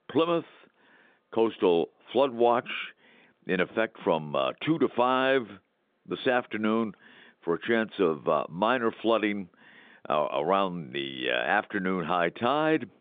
plymouth coastal flood watch in effect from uh, 2 to 5 this afternoon for a chance of uh, minor flooding uh, around the uh, afternoon high tide